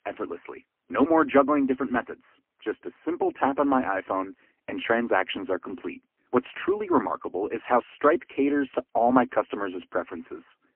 effortlessly. No more juggling different methods. Just a simple tap on my iPhone, and transactions are complete. What's truly remarkable is how Stripe caters to all my customers' preferences.